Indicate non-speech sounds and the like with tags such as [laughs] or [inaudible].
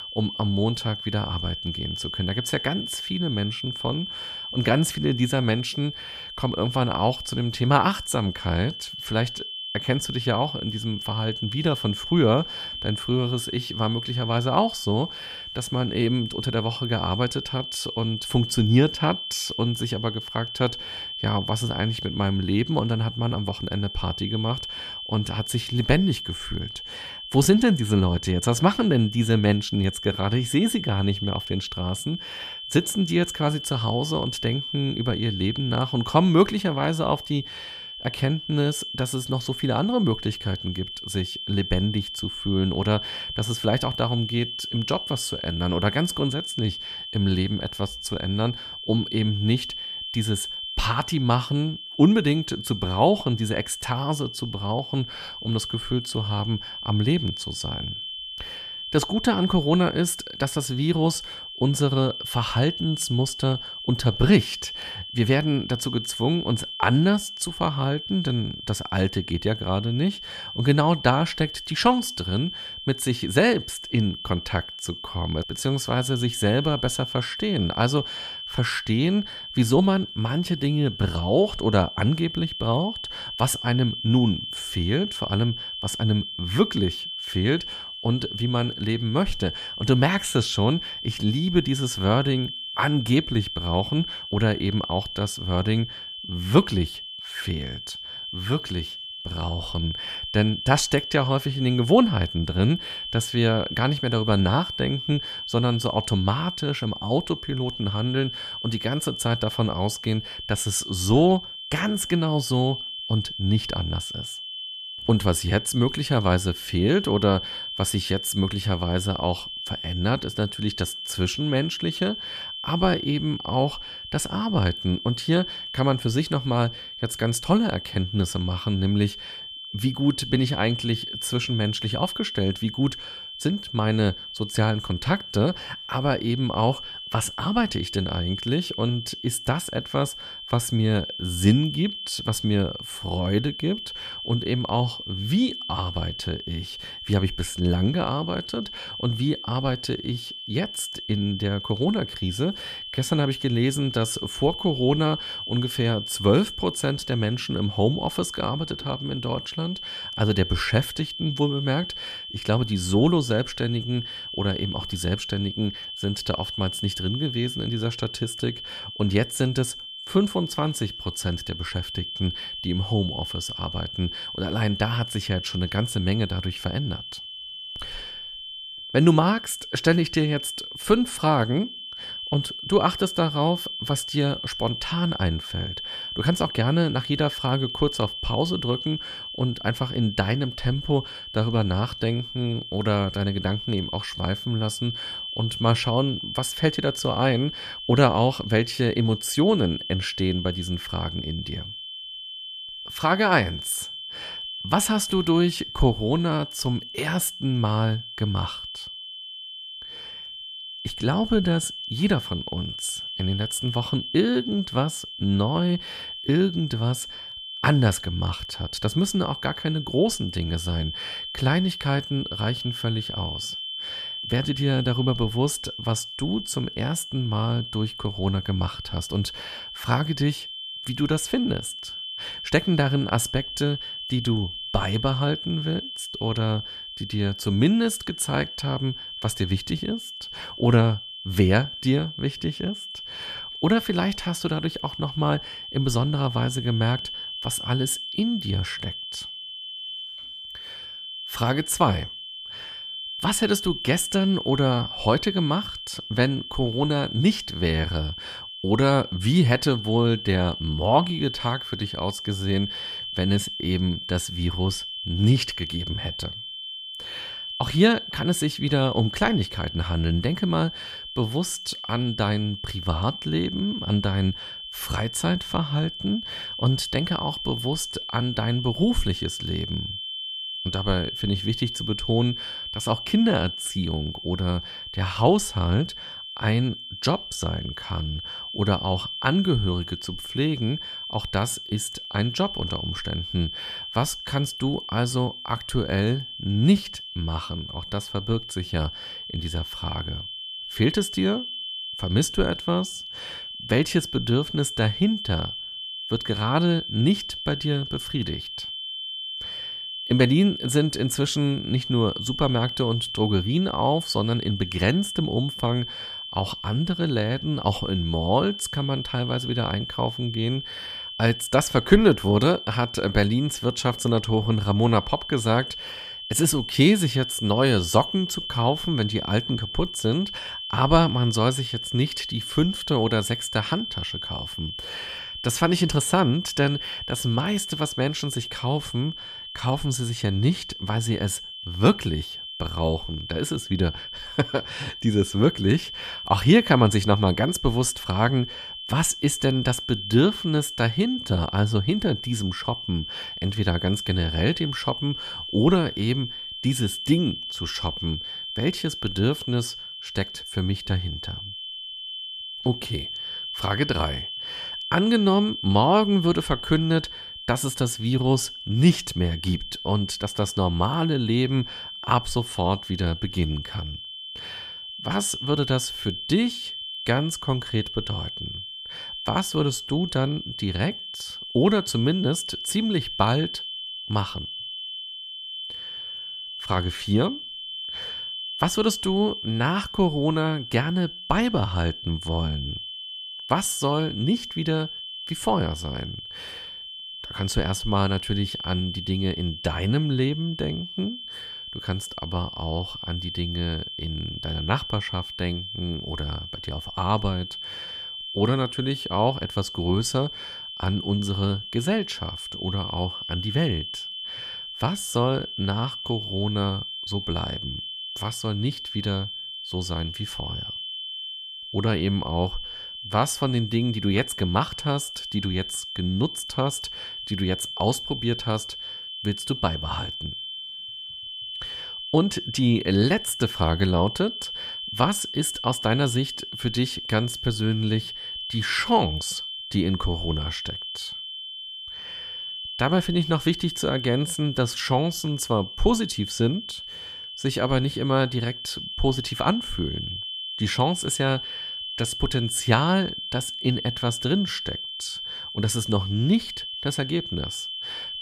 um am Montag wieder arbeiten gehen zu können? Da gibt es ja ganz viele Menschen von und ganz viele dieser Menschen kommen irgendwann auch zu dem Thema Achtsamkeit. Vielleicht Erkennst du dich ja auch in diesem Verhalten wieder von früher. Dein früheres Ich war möglicherweise auch so, dass man eben unter der Woche gearbeitet hat und funktioniert hat und sich aber gefragt hat, ja, was ist eigentlich mit meinem Leben? Und dann hat man am Wochenende Party gemacht und hat sich lebendig gefühlt. Wo sind denn diese Leute jetzt? Was machen denn diese Menschen jetzt gerade? Ich sehe sie gar nicht mehr auf den Straßen. Sitzen die jetzt quasi zu Hause und denken über ihr Leben nach und kommen möglicherweise auf die... Erkenntnis, dass es noch so viele andere Möglichkeiten gibt, sich lebendig zu fühlen oder dass es vielleicht auch darum geht, im Job was zu ändern oder ganz grundsätzlich im Leben etwas zu ändern, um eben nicht dieses Partymachen unbedingt zu brauchen, diese Ekstase zu brauchen, um das Gefühl zu haben, am Leben zu sein. Das Gute an Corona ist, dass das Virus unsere Verhaltensmuster unterbricht. Wir werden dazu gezwungen, uns anders zu verhalten, denn das Alte geht ja gerade nicht. Und genau da steckt die Chance drin, mit sich selbst in Kontakt zu kommen, beziehungsweise sich selber besser verstehen. Also verstehen, wieso man manche Dinge braucht oder angeblich braucht, was einem nun fehlt, vor allem was einem wirklich fehlt. Und wie man leben möchte. Und du merkst es schon, ich liebe dieses Wording angeblich brauchen oder eben auch das Wording wirklich fehlt. Wirklich brauchen. Denn das steckt ja häufig in den Gewohnheiten drin, dass wir gar nicht mehr darüber nachdenken, sondern so automatisch im Autopiloten handeln und die ganze Zeit davon ausgehen, dass es so, ganz genau so und nicht anders ist. Und was jetzt möglicherweise fehlt oder was sich jetzt möglicherweise auch verändert, ist natürlich das Zwischenmenschliche, aber eben auch das Arbeiten. Und hier kann man für sich nochmal jetzt ganz tolle Erkenntnisse machen, nämlich wie gut bin ich eigentlich zwischenmenschlich aufgestellt, wie gut sind meine sozialen Kontakte, aber eben auch, was arbeite ich denn eigentlich? Und ist das etwas, was mir Sinn gibt, was mir Freude gibt? Und eben auch, wie arbeite ich? Wie habe ich bislang gearbeitet? Und wie arbeite ich jetzt in der Corona-Krise? Gestern habe ich gelesen, dass vor Corona ungefähr 12 Prozent der Menschen im Homeoffice gearbeitet haben in Deutschland. Also der Beschäftigten wohl bemerkt. Ich glaube, die Solo Selbstständigen oder eben auch die Selbstständigen sind da oftmals nicht drin gewesen in dieser Statistik. Und jetzt sind es 25 Prozent der Beschäftigten, die im Homeoffice arbeiten. Und allein da hat sich ja jetzt halt schon eine ganze Menge dadurch verändert. Wenn du magst, stelle ich dir jetzt fünf Fragen. Und du achtest darauf, was dir spontan einfällt. Du kannst auch gerne nach jeder Frage kurz auf Pause drücken und einfach in deinem Tempo darüber nachdenken oder deine Gedanken eben auch schweifen lassen und mal schauen, was fällt dir dazu ein oder auch welche Emotionen entstehen bei diesen Fragen in dir. Frage 1. Was hast du durch Corona zum ersten Mal gemacht? Ich glaube, dass jeder von uns in den letzten Wochen irgendwas neu, irgendwas anders gemacht hat. Das müssen auch gar keine großen Dinge sein. Kleinigkeiten reichen völlig aus. Werde dir darüber bewusst, was du zum ersten Mal durch Corona gemacht hast, und frage dich, wie du das findest. Stecken darin Aspekte, die du beibehalten willst oder die dir zumindest gezeigt haben, was dir wichtig ist oder wer dir wichtig ist oder vielleicht hast du dadurch auch noch mal in besonderer Weise gemerkt, was alles in dir steckt. Frage 2. Was hättest du gestern oder heute gemacht, wenn Corona nicht wäre? Oder wie hätte wohl der morgige Tag für dich ausgesehen, wenn es eben das Virus nicht gegeben hätte? Auch hier kann es sich wieder um Kleinigkeiten handeln. Denke mal bewusst an dein Privatleben, an dein Freizeitverhalten und denke auch bewusst an dein berufliches Leben. Und dabei finde ich wichtig zu betonen, dass auch Kindererziehung oder der Haushalt ein Job sein kann oder auch Angehörige zu pflegen, auch das ist ein Job unter Umständen. Was kannst du also aktuell nicht machen? Auch das verbirgt sich ja in dieser Frage. Fehlt es dir? Vermisst du etwas? Welches Bedürfnis dahinter wird gerade nicht bei dir befriedigt? In Berlin sind inzwischen nicht nur Supermärkte und Drogerien auf, sondern in begrenztem Umfang auch andere Läden auch in Malls kann man teilweise wieder einkaufen gehen. Als das verkündet wurde, hat Berlins Wirtschaftssenatorin Ramona Pop gesagt, es ist okay, sich jetzt neue Socken zu kaufen, wenn die alten kaputt sind, aber man soll sich jetzt nicht die fünfte oder sechste Handtasche kaufen. Das fand ich interessant, denn das meiste, was Menschen sich kaufen, kaufen sie sich ja nicht, weil sie es wirklich Brauchen. Da ist es wieder [laughs] dieses wirklich. Auch hier kann man sich nochmal ganz bewusst fragen, was ist denn das Bedürfnis dahinter? Also hinter diesem Shoppen, entweder ganz generell dem Shoppen oder eben dieses Ding zu shoppen. Welches Bedürfnis steckt für mich dahinter? Okay, Frage 3. Angenommen, morgen würde verkündet, dass es das Virus nicht mehr gibt und dass das normale Leben ab sofort wieder beginnen kann. Was würde das für dich ganz konkret bedeuten? Was würdest du dann direkt oder zumindest ziemlich bald machen? Frage 4. Was würdest du nach Corona gerne beibehalten wollen? Was soll nicht wieder wie vorher sein? Da kannst du erstmal natürlich an die Dinge in deinem Leben denken. Du kannst aber auch an die Dinge in deiner Nachbarschaft denken oder bei dir auf Arbeit. Oder natürlich auch etwas größer an unsere Gesellschaft oder auch an die Welt. Was soll nach Corona so bleiben? Was soll nicht wieder so sein wie vorher? Oder eben auch. Was von den Dingen, die du jetzt gemacht hast, die du jetzt genutzt hast, die du jetzt ausprobiert hast, willst du beibehalten? Und die letzte Frage lautet, was ist aus deiner Sicht für dich ganz persönlich die Chance, die in Corona steckt? Dabei finde ich noch wichtig zu ergänzen, dass Chancen zwar positiv sind, sich aber nicht immer direkt positiv anfühlen. Die Chance ist ja... Das Potenzial, das in etwas drin steckt. Und das ist noch nicht das Ergebnis.